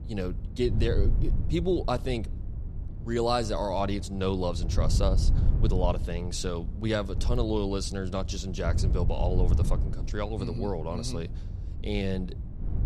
You know, get there. People, I think, realize that our audience know, loves, and trusts us with a lot of things. So we have a ton of loyal listeners, not just in Jacksonville, but all over the fucking country, all over Mm -hmm. the world, honestly. Mm -hmm. And